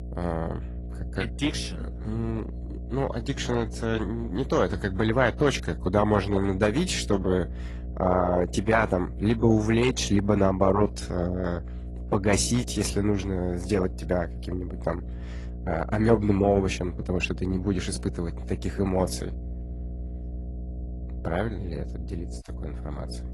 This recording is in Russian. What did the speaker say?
Как, addiction. Ну, addiction — это не то, это как болевая точка, куда можно надавить, чтобы тебя там либо увлечь, либо, наоборот, погасить, если нужно сделать тебя каким-нибудь там амебным овощем, потому что ты не будешь испытывать таких эмоций. Правильно ли это, делиться такой информацией?